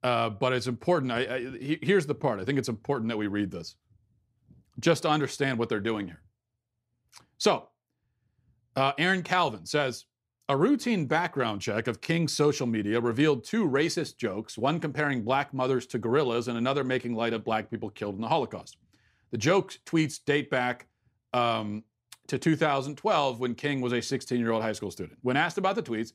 Uh, but it's important I, I, here's the part. I think it's important that we read this, just to understand what they're doing here. So uh, Aaron Calvin says a routine background check of king's social media revealed two racist jokes one comparing black mothers to gorillas and another making light of black people killed in the holocaust the jokes tweets date back um, to 2012 when king was a 16-year-old high school student when asked about the tweets